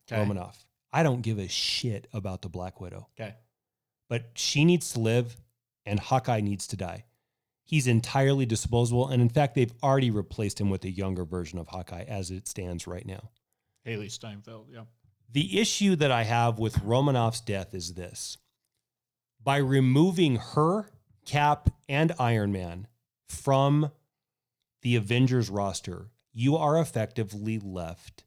okay. Romanoff. I don't give a shit about the Black Widow. Okay. But she needs to live and Hawkeye needs to die. He's entirely disposable. And in fact, they've already replaced him with a younger version of Hawkeye as it stands right now. Haley Steinfeld. Yeah. The issue that I have with Romanoff's death is this. By removing her, Cap, and Iron Man from the Avengers roster, you are effectively left